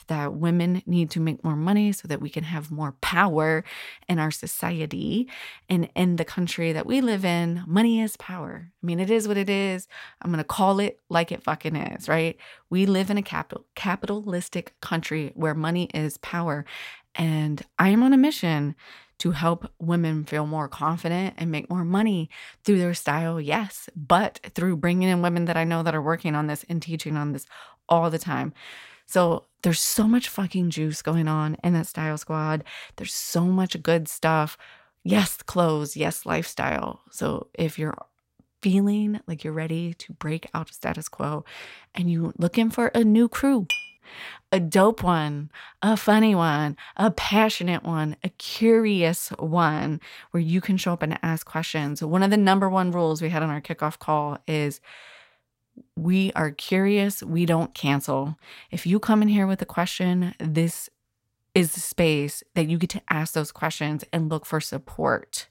that women need to make more money so that we can have more power in our society and in the country that we live in, money is power. I mean, it is what it is. I'm going to call it like it fucking is, right? We live in a capital- capitalistic country where money is power. And I am on a mission to help women feel more confident and make more money through their style, yes, but through bringing in women that I know that are working on this and teaching on this. All the time. So there's so much fucking juice going on in that style squad. There's so much good stuff. Yes, clothes. Yes, lifestyle. So if you're feeling like you're ready to break out of status quo and you're looking for a new crew, a dope one, a funny one, a passionate one, a curious one where you can show up and ask questions. One of the number one rules we had on our kickoff call is. We are curious. We don't cancel. If you come in here with a question, this is the space that you get to ask those questions and look for support,